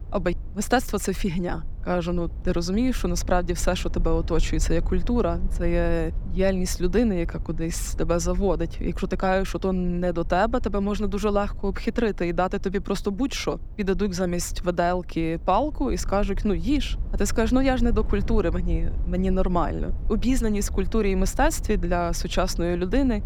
або мистецтво це фігня. Кажу, ну ти розумієш, що насправді все, що тебе оточує, це є культура, це є діяльність людини, яка кудись тебе заводить. Якщо ти кажеш, що то не до тебе, тебе можна дуже легко обхитрити і дати тобі просто будь-що. Підадуть замість веделки палку і скажуть: Ну їж. А ти скажеш, ну я ж не до культури мені, мені нормально. Обізнаність культурі і мистецтві для сучасної людини